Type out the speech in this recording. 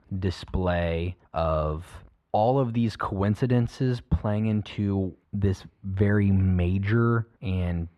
display of all of these coincidences playing into this very major and